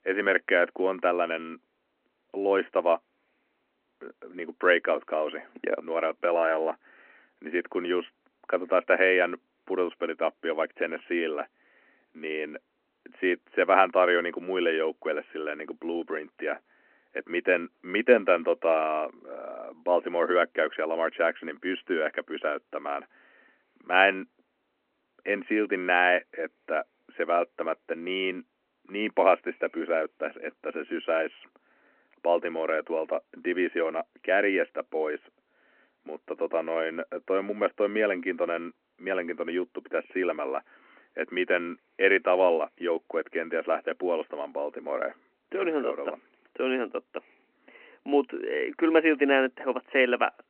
esimerkkejä, että kun on tällainen loistava niin breakout-kausi yeah. nuorella pelaajalla, niin sitten kun just katsotaan sitä heidän pudotuspelitappia vaikka sen niin siitä se vähän tarjoaa niin muille joukkueille silleen niin että miten, miten tämän tota Baltimore-hyökkäyksiä Lamar Jacksonin pystyy ehkä pysäyttämään. Mä en en silti näe, että se välttämättä niin, niin pahasti sitä pysäyttäisi, että se sysäisi Baltimorea tuolta divisiona kärjestä pois. Mutta tota noin, toi mun mielestä toi mielenkiintoinen, mielenkiintoinen, juttu pitää silmällä, että miten eri tavalla joukkueet kenties lähtee puolustamaan Baltimorea. Se on ihan totta. Se on ihan totta. Mutta kyllä mä silti näen, että he ovat selvä,